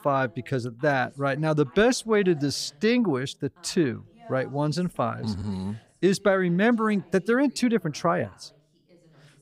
five because of that, right? Now, the best way to distinguish the two, right, ones and fives, mm-hmm. is by remembering that they're in two different triads.